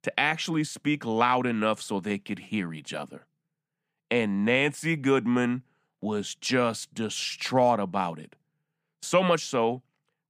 to actually speak loud enough so they could hear each other. And Nancy Goodman was just distraught about it. So much so